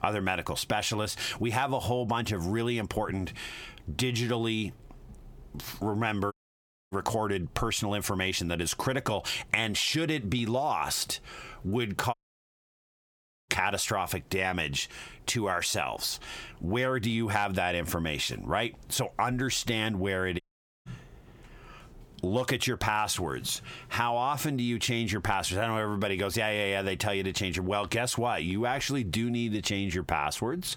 other medical specialists. We have a whole bunch of really important, digitally remembered recorded personal information that is critical. And should it be lost, would cause. catastrophic damage to ourselves. Where do you have that information? Right. So understand where it Look at your passwords. How often do you change your passwords? I know everybody goes, yeah, yeah, yeah, they tell you to change your well. Guess what? You actually do need to change your passwords.